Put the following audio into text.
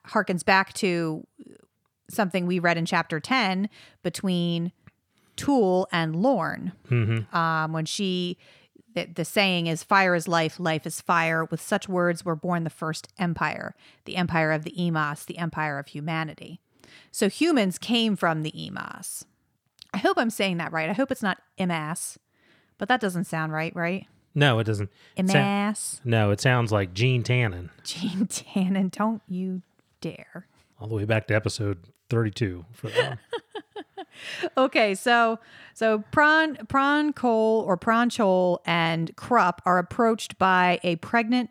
harkens back to something we read in chapter 10 between Tool and Lorne, mm-hmm. um, when she, the, the saying is fire is life, life is fire. With such words were born the first empire, the empire of the Emos, the empire of humanity. So humans came from the emas. I hope I'm saying that right. I hope it's not Ms. but that doesn't sound right, right? No, it doesn't. Emas? Sa- no, it sounds like Gene Tannin. Gene Tannin. Don't you dare. All the way back to episode thirty-two for that Okay, so so prawn cole or prawn and krupp are approached by a pregnant